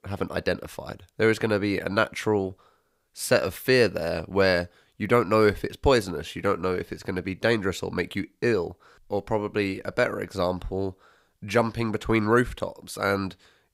haven't identified. There is gonna be a natural set of fear there where you don't know if it's poisonous, you don't know if it's gonna be dangerous or make you ill. Or probably a better example, jumping between rooftops and